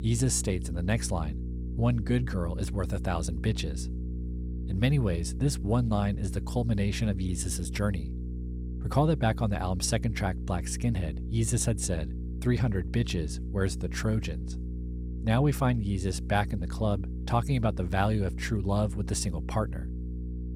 Yeezus states in the next line, One good girl is worth a thousand bitches. In many ways, this one line is the culmination of Yeezus' journey. Recall that back on the album's second track, Black Skinhead, Yeezus had said, Three hundred bitches, where's the Trojans? Now we find Yeezus back in the club talking about the value of true love with the single partner.